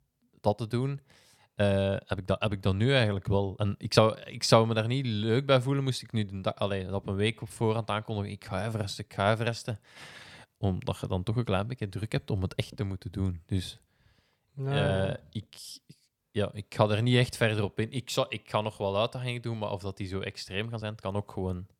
dat te doen. Uh, heb, ik dat, heb ik dat nu eigenlijk wel? En ik zou, ik zou me daar niet leuk bij voelen moest ik nu de dag op een week op voorhand aankondigen. Ik ga even ja, resten, ik ga even resten. Omdat je dan toch een klein beetje druk hebt om het echt te moeten doen. Dus nee, uh, ja. Ik, ja, ik ga er niet echt verder op in. Ik, zou, ik ga nog wel uitdagingen doen, maar of dat die zo extreem gaan zijn, het kan ook gewoon